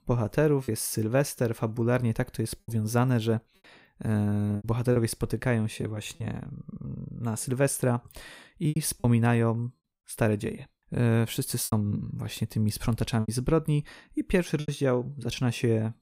bohaterów, jest Sylwester, fabularnie tak to jest powiązane, że bohaterowie spotykają się właśnie na Sylwestra i wspominają stare dzieje. Wszyscy są właśnie tymi sprzątaczami zbrodni, i pierwszy rozdział zaczyna się